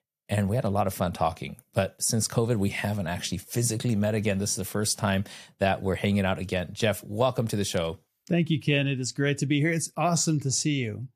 and we had a lot of fun talking. But since COVID, we haven't actually physically met again. This is the first time that we're hanging out again. Jeff, welcome to the show. Thank you, Ken. It is great to be here. It's awesome to see you.